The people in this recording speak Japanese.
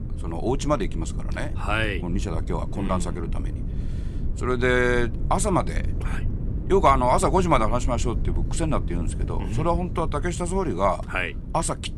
そのお家まで行きますからね、はい、この2社だけは混乱させるために。うん、それでで朝まで、はいよくあの朝5時まで話しましょうっていう癖になって言うんですけどそれは本当は竹下総理が朝き